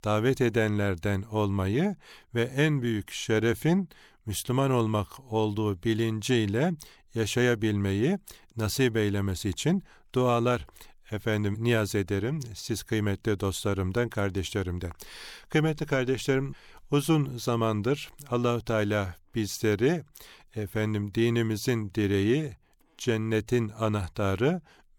davet edenlerden olmayı ve en büyük şerefin Müslüman olmak olduğu bilinciyle yaşayabilmeyi nasip eylemesi için dualar Efendim niyaz ederim siz kıymetli dostlarımdan kardeşlerimden. Kıymetli kardeşlerim uzun zamandır Allahu Teala bizleri efendim dinimizin direği, cennetin anahtarı,